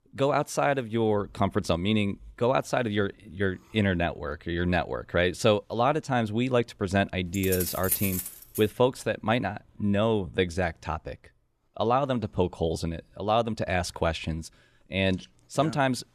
go outside of your comfort zone meaning go outside of your your inner network or your network right so a lot of times we like to present ideas our team with folks that might not know the exact topic allow them to poke holes in it allow them to ask questions and sometimes